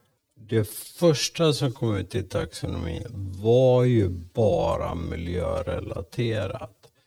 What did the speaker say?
Det första som kom ut i taxonomin var ju bara miljörelaterat.